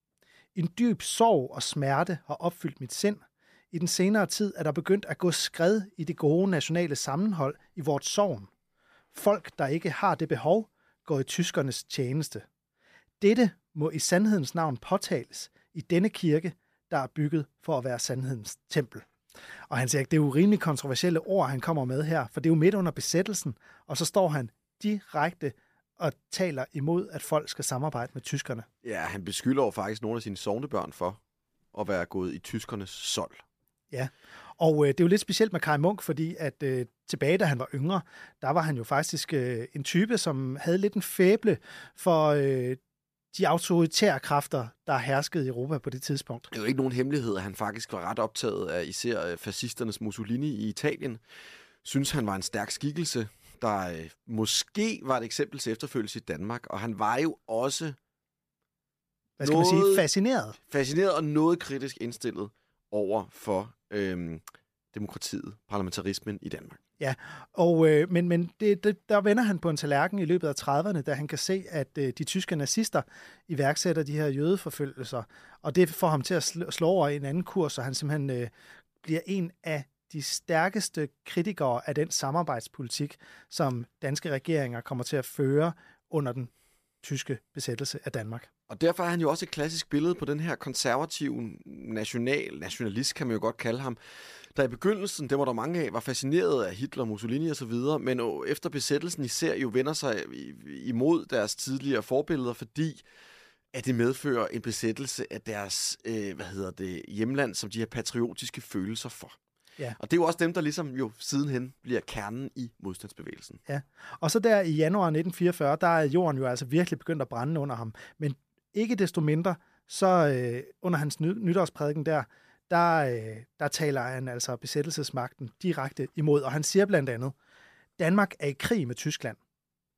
En dyb sorg og smerte har opfyldt mit sind. I den senere tid er der begyndt at gå skred i det gode nationale sammenhold i vores sorg. Folk, der ikke har det behov, går i tyskernes tjeneste. Dette må i sandhedens navn påtales i denne kirke, der er bygget for at være sandhedens tempel. Og han siger, at det er jo rimelig kontroversielle ord, han kommer med her, for det er jo midt under besættelsen, og så står han direkte og taler imod, at folk skal samarbejde med tyskerne. Ja, han beskylder jo faktisk nogle af sine sovnebørn for at være gået i tyskernes sol. Ja, og øh, det er jo lidt specielt med Kai Munk, fordi at øh, tilbage da han var yngre, der var han jo faktisk øh, en type, som havde lidt en fæble for øh, de autoritære kræfter, der herskede i Europa på det tidspunkt. Det er jo ikke nogen hemmelighed, at han faktisk var ret optaget af især fascisternes Mussolini i Italien. Synes han var en stærk skikkelse der måske var et eksempel til efterfølgelse i Danmark, og han var jo også. Noget Hvad skal sige? Fascineret. Fascineret og noget kritisk indstillet over for øhm, demokratiet, parlamentarismen i Danmark. Ja, og øh, men, men det, det, der vender han på en tallerken i løbet af 30'erne, da han kan se, at øh, de tyske nazister iværksætter de her jødeforfølgelser, og det får ham til at slå over i en anden kurs, og han simpelthen øh, bliver en af de stærkeste kritikere af den samarbejdspolitik, som danske regeringer kommer til at føre under den tyske besættelse af Danmark. Og derfor er han jo også et klassisk billede på den her konservative national, nationalist, kan man jo godt kalde ham, der i begyndelsen, det var der mange af, var fascineret af Hitler, Mussolini osv., men efter besættelsen især jo vender sig imod deres tidligere forbilleder, fordi at det medfører en besættelse af deres hvad hedder det, hjemland, som de har patriotiske følelser for. Ja. Og det er jo også dem, der ligesom jo sidenhen bliver kernen i modstandsbevægelsen. Ja, og så der i januar 1944, der er jorden jo altså virkelig begyndt at brænde under ham. Men ikke desto mindre, så øh, under hans nytårsprædiken der, der, øh, der taler han altså besættelsesmagten direkte imod. Og han siger blandt andet, Danmark er i krig med Tyskland